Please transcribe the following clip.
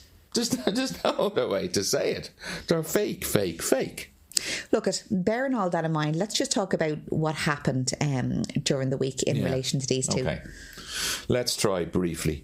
Just, just no other way to say it. They're fake, fake, fake. Look at bearing all that in mind. Let's just talk about what happened um, during the week in yeah. relation to these okay. two. Let's try briefly.